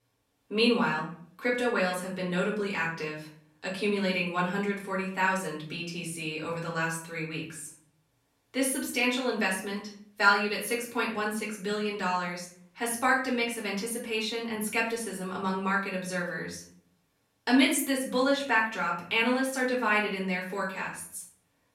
Meanwhile, Crypto whales have been notably active, accumulating 140,000 BTC over the last three weeks. This substantial investment, valued at $6.16 billion, has sparked a mix of anticipation and skepticism among market observers. Amidst this bullish backdrop, analysts are divided in their forecasts.